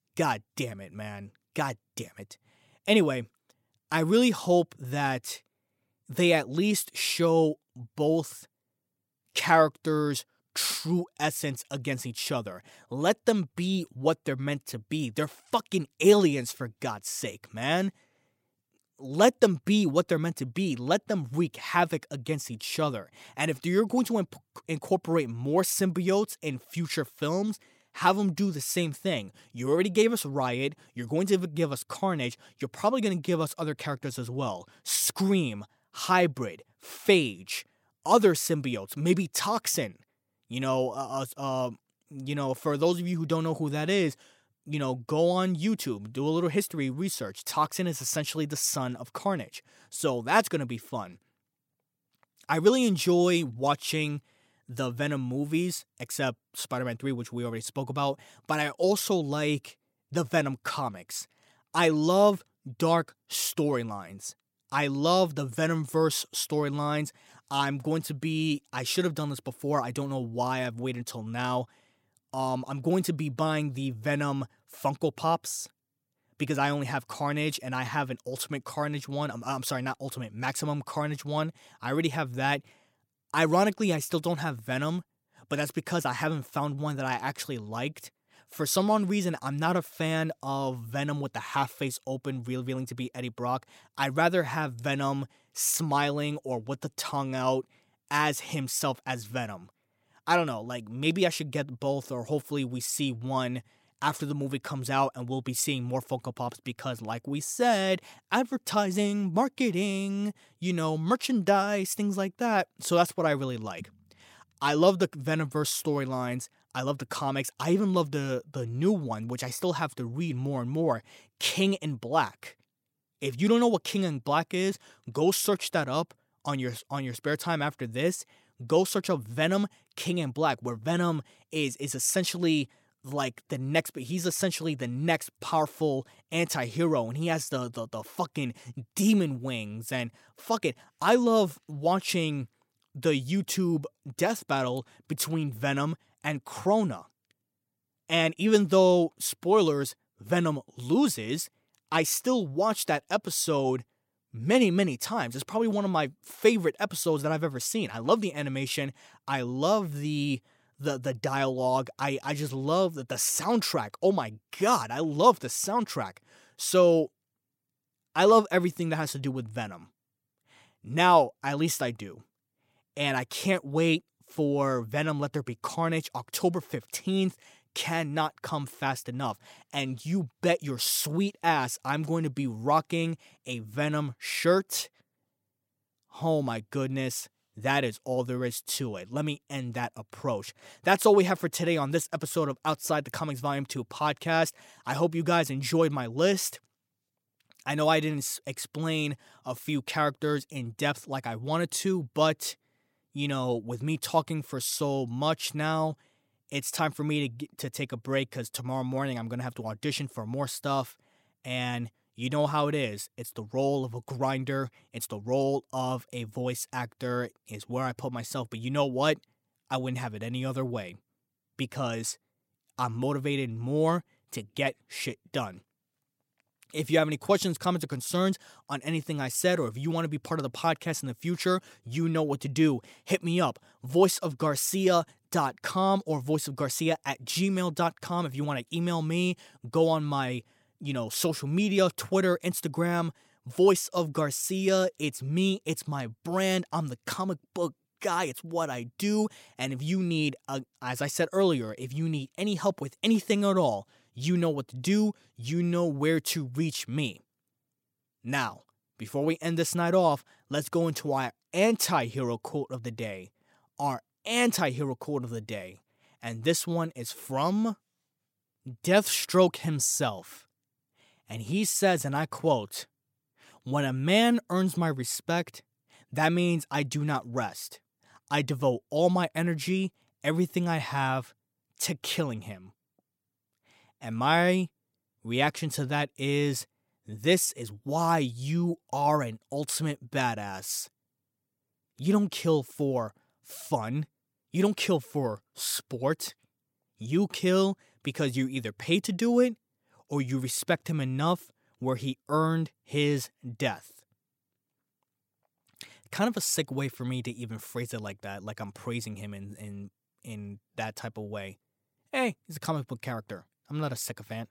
god damn it, man. God damn it. Anyway, I really hope that they at least show both characters' true essence against each other. Let them be what they're meant to be. They're fucking aliens, for God's sake, man. Let them be what they're meant to be. Let them wreak havoc against each other. And if you're going to imp- incorporate more symbiotes in future films, have them do the same thing. You already gave us Riot. You're going to give us Carnage. You're probably going to give us other characters as well. Scream, Hybrid, Phage, other symbiotes, maybe Toxin. You know, uh, uh, you know, for those of you who don't know who that is. You know, go on YouTube, do a little history research. Toxin is essentially the son of carnage. So that's going to be fun. I really enjoy watching the Venom movies, except Spider Man 3, which we already spoke about. But I also like the Venom comics. I love dark storylines. I love the Venomverse storylines. I'm going to be, I should have done this before. I don't know why I've waited until now. Um, I'm going to be buying the Venom Funko Pops because I only have Carnage and I have an Ultimate Carnage one. I'm, I'm sorry, not Ultimate, Maximum Carnage one. I already have that. Ironically, I still don't have Venom, but that's because I haven't found one that I actually liked. For some odd reason, I'm not a fan of Venom with the half face open, revealing to be Eddie Brock. I'd rather have Venom smiling or with the tongue out as himself as Venom. I don't know, like maybe I should get both or hopefully we see one after the movie comes out and we'll be seeing more Funko Pops because like we said, advertising, marketing, you know, merchandise, things like that. So that's what I really like. I love the Veniverse storylines, I love the comics. I even love the the new one which I still have to read more and more, King and Black. If you don't know what King and Black is, go search that up on your on your spare time after this. Go search of venom king in black where venom is is essentially like the next but he's essentially the next powerful anti-hero and he has the, the the fucking demon wings and fuck it i love watching the youtube death battle between venom and krona and even though spoilers venom loses i still watch that episode many many times it's probably one of my favorite episodes that I've ever seen. I love the animation, I love the the the dialogue. I I just love that the soundtrack. Oh my god, I love the soundtrack. So I love everything that has to do with Venom. Now, at least I do. And I can't wait for Venom Let There Be Carnage October 15th. Cannot come fast enough, and you bet your sweet ass I'm going to be rocking a Venom shirt. Oh my goodness, that is all there is to it. Let me end that approach. That's all we have for today on this episode of Outside the Comics Volume 2 podcast. I hope you guys enjoyed my list. I know I didn't s- explain a few characters in depth like I wanted to, but you know, with me talking for so much now. It's time for me to, get, to take a break because tomorrow morning I'm going to have to audition for more stuff. And you know how it is. It's the role of a grinder, it's the role of a voice actor, is where I put myself. But you know what? I wouldn't have it any other way because I'm motivated more to get shit done. If you have any questions, comments, or concerns on anything I said, or if you want to be part of the podcast in the future, you know what to do. Hit me up, voiceofgarcia.com or voiceofgarcia at gmail.com. If you want to email me, go on my you know social media, Twitter, Instagram, VoiceofGarcia. It's me, it's my brand. I'm the comic book guy. It's what I do. And if you need a, as I said earlier, if you need any help with anything at all. You know what to do. You know where to reach me. Now, before we end this night off, let's go into our anti hero quote of the day. Our anti hero quote of the day. And this one is from Deathstroke himself. And he says, and I quote When a man earns my respect, that means I do not rest. I devote all my energy, everything I have, to killing him and my reaction to that is this is why you are an ultimate badass you don't kill for fun you don't kill for sport you kill because you either pay to do it or you respect him enough where he earned his death kind of a sick way for me to even phrase it like that like i'm praising him in, in, in that type of way hey he's a comic book character I'm not a sycophant.